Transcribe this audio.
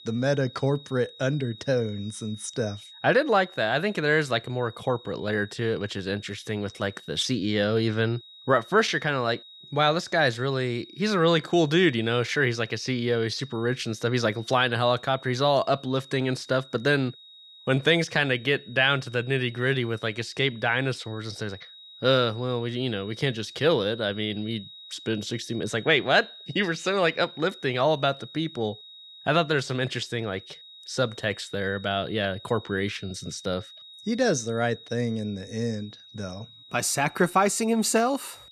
the meta corporate undertones and stuff i did like that i think there is like a more corporate layer to it which is interesting with like the ceo even where at first you're kind of like wow this guy's really he's a really cool dude you know sure he's like a ceo he's super rich and stuff he's like flying a helicopter he's all uplifting and stuff but then when things kind of get down to the nitty-gritty with like escaped dinosaurs and stuff it's like uh well we you know we can't just kill it i mean we been 60 minutes like wait what you were so like uplifting all about the people i thought there's some interesting like subtext there about yeah corporations and stuff he does the right thing in the end though by sacrificing himself